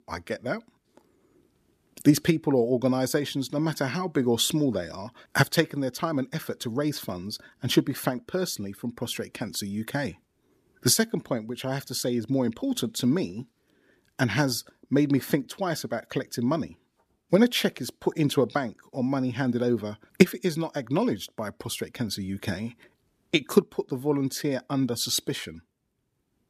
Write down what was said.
I get that. These people or organisations, no matter how big or small they are, have taken their time and effort to raise funds and should be thanked personally from Prostate Cancer UK. The second point, which I have to say is more important to me and has made me think twice about collecting money. When a cheque is put into a bank or money handed over, if it is not acknowledged by Prostate Cancer UK, it could put the volunteer under suspicion.